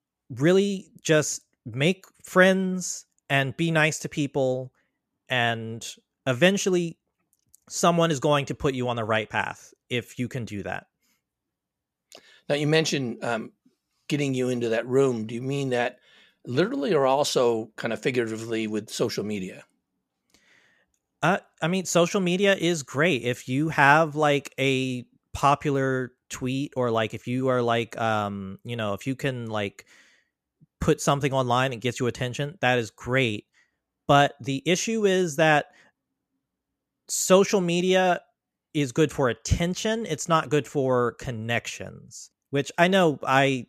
really, just make friends and be nice to people. And eventually, someone is going to put you on the right path if you can do that. Now, you mentioned um, getting you into that room. Do you mean that literally or also kind of figuratively with social media? Uh, i mean social media is great if you have like a popular tweet or like if you are like um you know if you can like put something online and gets you attention that is great but the issue is that social media is good for attention it's not good for connections which i know i